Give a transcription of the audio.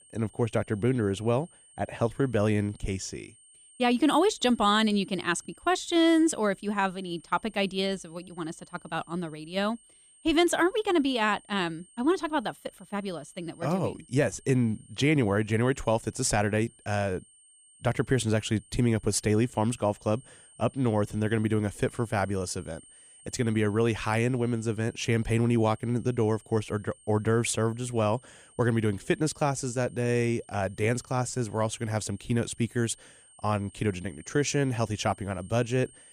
And of course, Dr. Boonder as well, at Health Rebellion KC. Yeah, you can always jump on and you can ask me questions, or if you have any topic ideas of what you want us to talk about on the radio. Hey, Vince, aren't we going to be at? um, I want to talk about that Fit for Fabulous thing that we're oh, doing. Oh, yes, in January, January twelfth. It's a Saturday. Uh, Dr. Pearson is actually teaming up with Staley Farms Golf Club up north, and they're going to be doing a Fit for Fabulous event. It's going to be a really high end women's event. Champagne when you walk into the door, of course, or hors d'oeuvre hors- hors- served as well. We're going to be doing fitness classes that day, uh, dance classes. We're also going to have some keynote speakers. On ketogenic nutrition, healthy chopping on a budget,